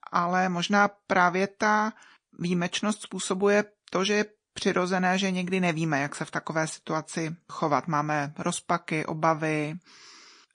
ale možná právě ta výjimečnost způsobuje to, že je přirozené, že někdy nevíme, jak se v takové situaci chovat. Máme rozpaky, obavy,